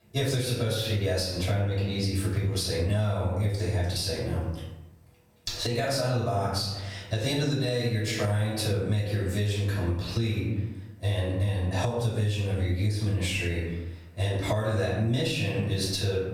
if they're supposed to say yes and try to make it easy for people to say no if they have to say no. Think outside of the box. At the end of the day, you're trying to make your vision complete. And, and help the vision of your youth ministry. And part of that mission is to,